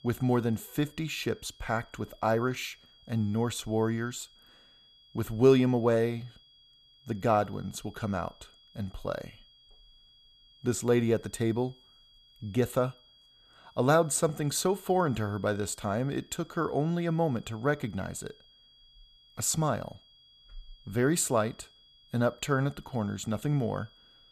with more than fifty ships packed with Irish and Norse warriors. With William away, the Godwins will come out and play. This lady at the table, Githa, allowed something so foreign to her by this time it took her only a moment to recognize it. A smile. Very slight, an upturn at the corners, nothing more,